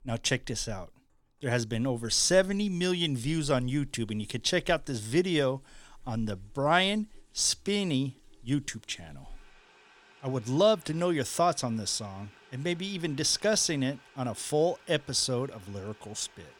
Now check this out. There has been over 70 million views on YouTube, and you can check out this video on the Brian Spinney YouTube channel. I would love to know your thoughts on this song and maybe even discussing it on a full episode of Lyrical